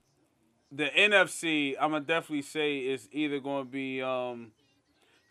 the NFC I'ma definitely say is either gonna be um